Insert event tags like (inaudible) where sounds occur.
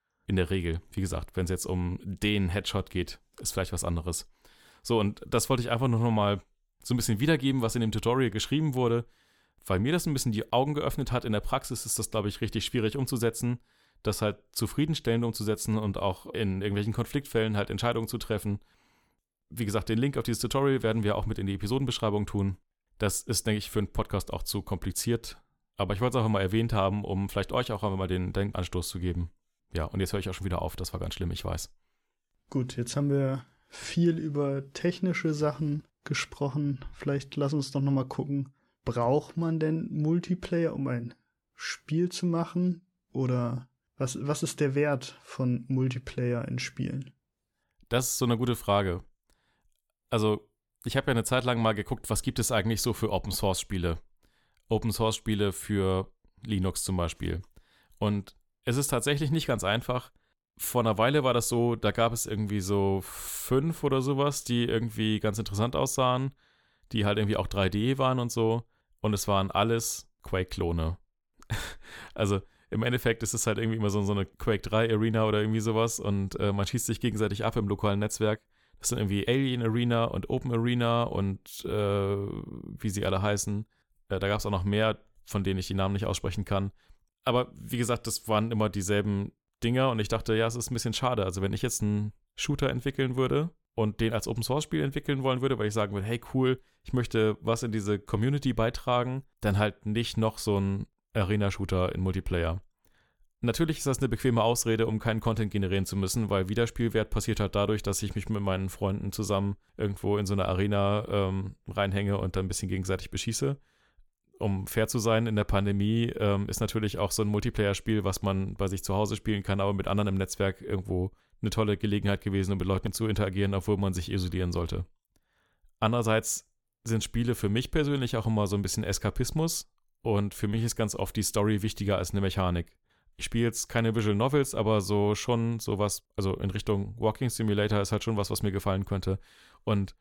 In der Regel, wie gesagt, wenn es jetzt um den Headshot geht, ist vielleicht was anderes. So und das wollte ich einfach nur noch mal so ein bisschen wiedergeben, was in dem Tutorial geschrieben wurde, weil mir das ein bisschen die Augen geöffnet hat. In der Praxis ist das, glaube ich, richtig schwierig umzusetzen das halt zufriedenstellend umzusetzen und auch in irgendwelchen Konfliktfällen halt Entscheidungen zu treffen. Wie gesagt, den Link auf dieses Tutorial werden wir auch mit in die Episodenbeschreibung tun. Das ist, denke ich, für einen Podcast auch zu kompliziert. Aber ich wollte es auch mal erwähnt haben, um vielleicht euch auch einmal den Denkanstoß zu geben. Ja, und jetzt höre ich auch schon wieder auf. Das war ganz schlimm, ich weiß. Gut, jetzt haben wir viel über technische Sachen gesprochen. Vielleicht lassen uns doch noch mal gucken, braucht man denn Multiplayer, um ein Spiel zu machen? Oder... Was, was ist der Wert von Multiplayer in Spielen? Das ist so eine gute Frage. Also, ich habe ja eine Zeit lang mal geguckt, was gibt es eigentlich so für Open-Source-Spiele? Open-Source-Spiele für Linux zum Beispiel. Und es ist tatsächlich nicht ganz einfach. Vor einer Weile war das so, da gab es irgendwie so fünf oder sowas, die irgendwie ganz interessant aussahen, die halt irgendwie auch 3D waren und so. Und es waren alles Quake-Klone. (laughs) also. Im Endeffekt ist es halt irgendwie immer so, so eine Quake 3 Arena oder irgendwie sowas und äh, man schießt sich gegenseitig ab im lokalen Netzwerk. Das sind irgendwie Alien Arena und Open Arena und äh, wie sie alle heißen. Äh, da gab es auch noch mehr, von denen ich die Namen nicht aussprechen kann. Aber wie gesagt, das waren immer dieselben Dinger und ich dachte, ja, es ist ein bisschen schade. Also, wenn ich jetzt einen Shooter entwickeln würde und den als Open Source Spiel entwickeln wollen würde, weil ich sagen würde, hey, cool, ich möchte was in diese Community beitragen, dann halt nicht noch so ein. Arena-Shooter in Multiplayer. Natürlich ist das eine bequeme Ausrede, um keinen Content generieren zu müssen, weil Wiederspielwert passiert hat dadurch, dass ich mich mit meinen Freunden zusammen irgendwo in so eine Arena ähm, reinhänge und dann ein bisschen gegenseitig beschieße. Um fair zu sein in der Pandemie, ähm, ist natürlich auch so ein Multiplayer-Spiel, was man bei sich zu Hause spielen kann, aber mit anderen im Netzwerk irgendwo eine tolle Gelegenheit gewesen, um mit Leuten zu interagieren, obwohl man sich isolieren sollte. Andererseits sind Spiele für mich persönlich auch immer so ein bisschen Eskapismus. Und für mich ist ganz oft die Story wichtiger als eine Mechanik. Ich spiele jetzt keine Visual Novels, aber so schon sowas, also in Richtung Walking Simulator ist halt schon was, was mir gefallen könnte. Und